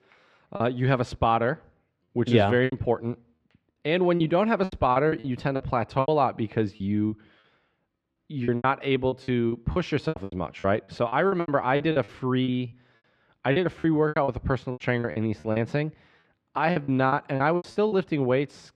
uh, you have a spotter which yeah. is very important and when you don't have a spotter you tend to plateau a lot because you you're not able to push yourself as much right so i remember i did a free i did a free workout with a personal trainer in east lansing i have not and i was still lifting weights